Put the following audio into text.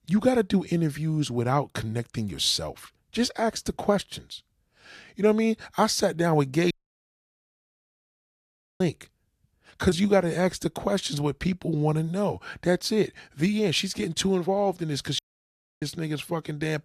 you gotta do interviews without connecting yourself just ask the questions you know what I mean? I sat down with gay blink. Because you got to ask the questions what people want to know. That's it. V.N. She's getting too involved in this because this nigga's fucking